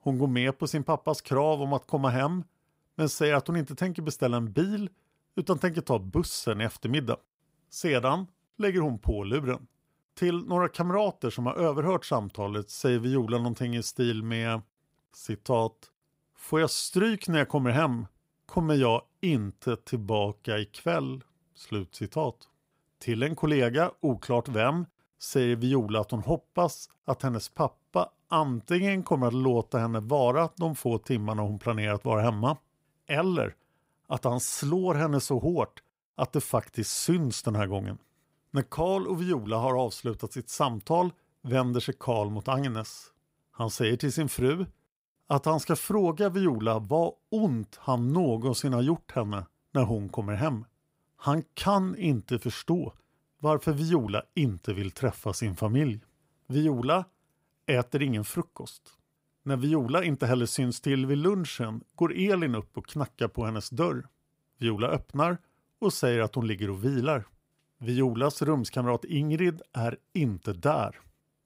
Hon går med på sin pappas krav om att komma hem, men säger att hon inte tänker beställa en bil, utan tänker ta bussen i eftermiddag. Sedan lägger hon på luren. Till några kamrater som har överhört samtalet säger Viola någonting i stil med citat, ”Får jag stryk när jag kommer hem, kommer jag inte tillbaka ikväll”. Till en kollega, oklart vem, säger Viola att hon hoppas att hennes pappa antingen kommer att låta henne vara de få timmarna hon planerar att vara hemma, eller att han slår henne så hårt att det faktiskt syns den här gången. När Carl och Viola har avslutat sitt samtal vänder sig Carl mot Agnes. Han säger till sin fru att han ska fråga Viola vad ont han någonsin har gjort henne när hon kommer hem. Han kan inte förstå varför Viola inte vill träffa sin familj. Viola äter ingen frukost. När Viola inte heller syns till vid lunchen går Elin upp och knackar på hennes dörr. Viola öppnar och säger att hon ligger och vilar. Violas rumskamrat Ingrid är inte där.